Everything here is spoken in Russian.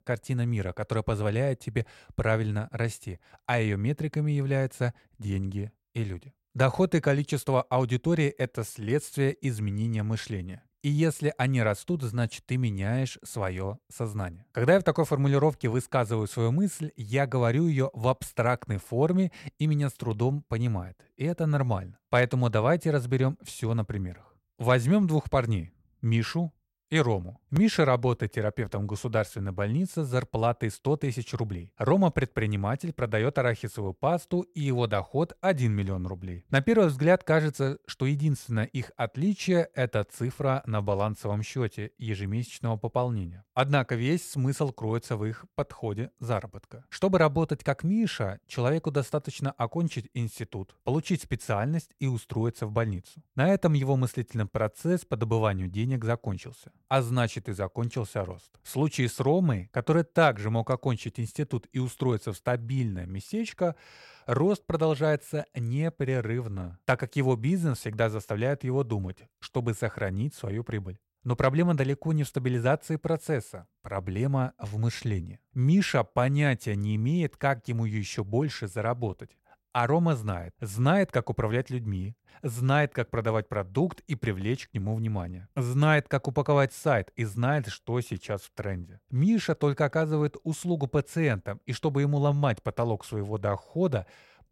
картина мира, которая позволяет тебе правильно расти, а ее метриками являются деньги и люди. Доход и количество аудитории ⁇ это следствие изменения мышления. И если они растут, значит ты меняешь свое сознание. Когда я в такой формулировке высказываю свою мысль, я говорю ее в абстрактной форме и меня с трудом понимает. И это нормально. Поэтому давайте разберем все на примерах. Возьмем двух парней. Мишу и Рому. Миша работает терапевтом в государственной больнице с зарплатой 100 тысяч рублей. Рома – предприниматель, продает арахисовую пасту и его доход – 1 миллион рублей. На первый взгляд кажется, что единственное их отличие – это цифра на балансовом счете ежемесячного пополнения. Однако весь смысл кроется в их подходе заработка. Чтобы работать как Миша, человеку достаточно окончить институт, получить специальность и устроиться в больницу. На этом его мыслительный процесс по добыванию денег закончился а значит и закончился рост. В случае с Ромой, который также мог окончить институт и устроиться в стабильное местечко, рост продолжается непрерывно, так как его бизнес всегда заставляет его думать, чтобы сохранить свою прибыль. Но проблема далеко не в стабилизации процесса, проблема в мышлении. Миша понятия не имеет, как ему еще больше заработать. А Рома знает. Знает, как управлять людьми. Знает, как продавать продукт и привлечь к нему внимание. Знает, как упаковать сайт и знает, что сейчас в тренде. Миша только оказывает услугу пациентам, и чтобы ему ломать потолок своего дохода,